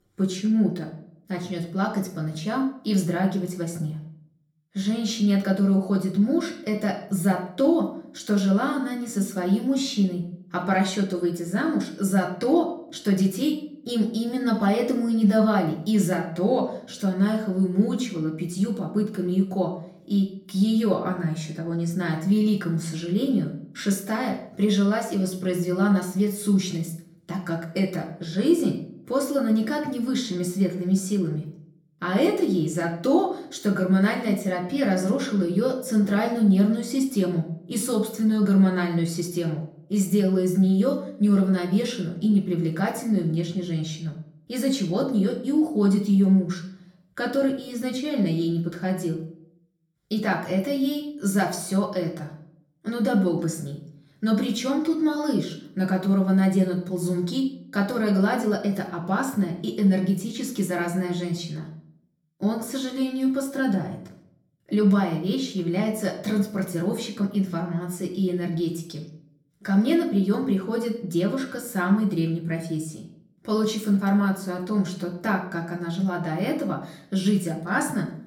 почему-то начнет плакать по ночам и вздрагивать во сне. Женщине, от которой уходит муж, это за то, что жила она не со своим мужчиной, а по расчету выйти замуж за то, что детей им именно поэтому и не давали, и за то, что она их вымучивала пятью попытками ико. И к ее, она еще того не знает, великому сожалению, шестая прижилась и воспроизвела на свет сущность, так как эта жизнь послана никак не высшими светлыми силами. А это ей за то, что гормональная терапия разрушила ее центральную нервную систему и собственную гормональную систему и сделала из нее неуравновешенную и непривлекательную внешнюю женщину, из-за чего от нее и уходит ее муж, который и изначально ей не подходил. Итак, это ей за все это. Ну да бог бы с ней. Но при чем тут малыш, на которого наденут ползунки, которая гладила эта опасная и энергетически заразная женщина? он, к сожалению, пострадает. Любая вещь является транспортировщиком информации и энергетики. Ко мне на прием приходит девушка самой древней профессии. Получив информацию о том, что так, как она жила до этого, жить опасно,